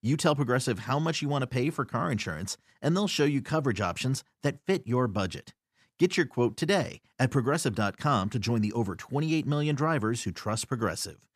You tell Progressive how much you want to pay for car insurance and they'll show you coverage options that fit your budget. Get your quote today at progressive.com to join the over 28 million drivers who trust Progressive.